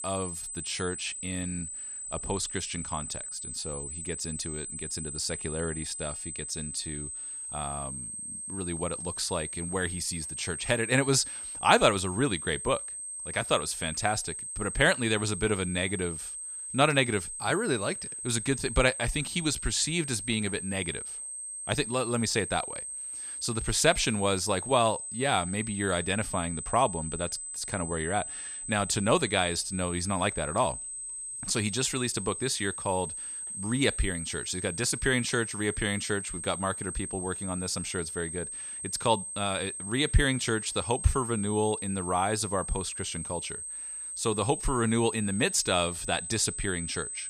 of the church in a post-Christian context, and so he gets into it and gets into the secularity stuff. He gets into um, really, what it looks like and where he sees the church headed. And it was, I thought it was a really great book. Like, I thought it was fantastic. But apparently, there was a bit of a negative, not a negative. I really liked it. It was a good thing. But I, I think he was perceived as being a bit negative. I think, l- let me say it that way. So the perception was like, well, yeah, maybe you're identifying the problem, but that's, that's kind of where you're at. Now, to know the guy is to know he's not like that at all. So he just released a book this year called. Reappearing church. He's got disappearing church, reappearing church. We've got marketer people working on this. I'm sure it's very good. It's called uh, Reappearing Church, The Hope for Renewal in the Rise of Our Post Christian Culture. So, the hope for renewal in the midst of that disappearing church,